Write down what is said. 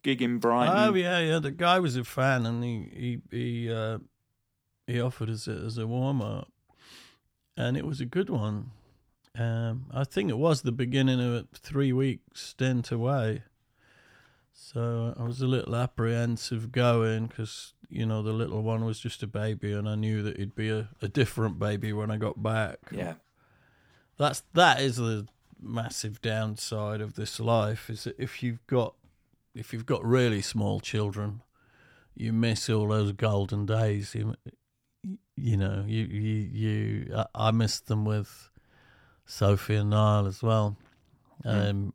gig in Brighton. Oh yeah, yeah. The guy was a fan, and he he he, uh, he offered us it as a warm up, and it was a good one. Um, I think it was the beginning of a three weeks stint away. So I was a little apprehensive going because you know the little one was just a baby, and I knew that he'd be a, a different baby when I got back. Yeah, and that's that is the massive downside of this life is that if you've got if you've got really small children you miss all those golden days you, you know you, you you I missed them with Sophie and Nile as well yeah. um